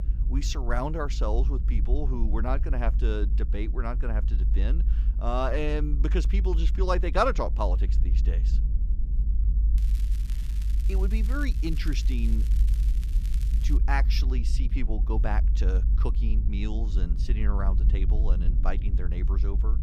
We surround ourselves with people who we're not going to have to debate, we're not going to have to defend, uh, and because people just feel like they got to talk politics these days. It would be very interesting to actually see people go back to cooking meals and sitting around a table and inviting their neighbors over.